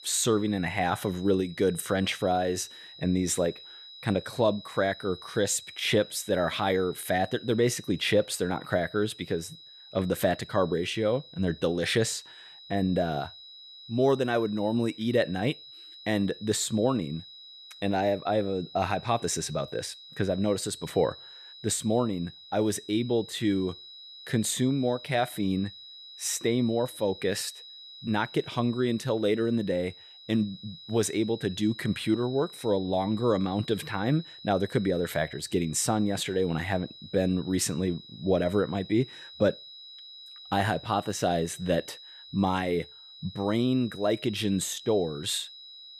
serving and a half of really good french fries and these like kind of club cracker crisp chips that are higher fat they're, they're basically chips they're not crackers because of the fat to carb ratio and they're delicious and uh, more than i would normally eat at night and this morning and i have i have a, a hypothesis about this because i've noticed this before this morning i was able to consume more caffeine, stay more focused, not get hungry until later in the day and was able to do computer work for a longer amount of time. Now there could be other factors getting sun yesterday when I haven't been recently whatever it might be, but I hypothesize that my brain glycogen stores